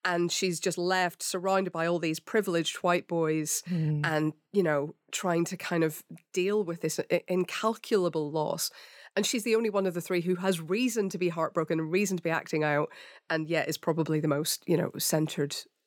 and she's just left surrounded by all these privileged white boys mm. and you know trying to kind of deal with this incalculable loss and she's the only one of the three who has reason to be heartbroken and reason to be acting out and yet is probably the most you know centered